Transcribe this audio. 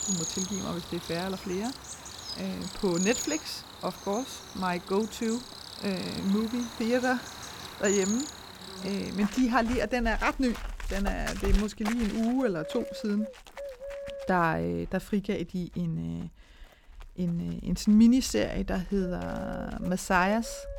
du må tilgive mig, hvis det er færre eller flere, på Netflix, of course, my go-to movie theater derhjemme. men de har lige, og den er ret ny, den er, det er måske lige en uge eller to siden, der, der frigav de en, en, en sådan miniserie, der hedder Messiahs,